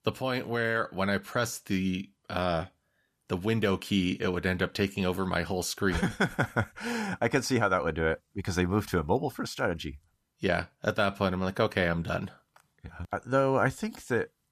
the point where when i pressed the uh the window key it would end up taking over my whole screen i can see how that would do it because they moved to a mobile first strategy yeah, at that point, I'm like, okay, I'm done. Yeah. Though I think that,